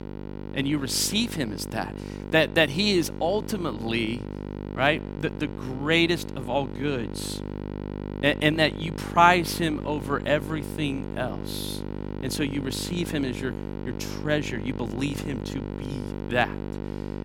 and you receive him as that that that he is ultimately right the, the greatest of all goods and, and that you prize him over everything else and so you receive him as your, your treasure you believe him to be that